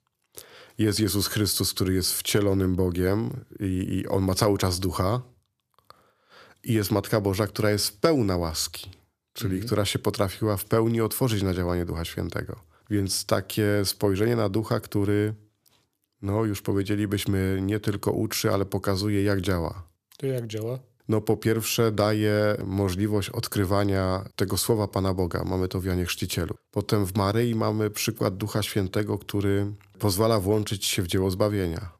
Jest Jezus Chrystus, który jest wcielonym Bogiem i, i on ma cały czas ducha. I jest Matka Boża, która jest pełna łaski, czyli mhm. która się potrafiła w pełni otworzyć na działanie Ducha Świętego. Więc takie spojrzenie na ducha, który. No, już powiedzielibyśmy, nie tylko uczy, ale pokazuje, jak działa. To jak działa? No, po pierwsze, daje możliwość odkrywania tego słowa Pana Boga. Mamy to w Janie Chrzcicielu. Potem w Maryi mamy przykład Ducha Świętego, który pozwala włączyć się w dzieło zbawienia.